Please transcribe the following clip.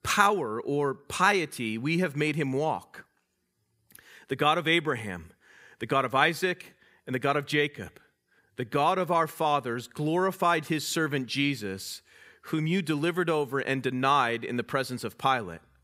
power or piety we have made him walk? The God of Abraham, the God of Isaac, and the God of Jacob, the God of our fathers glorified his servant Jesus, whom you delivered over and denied in the presence of Pilate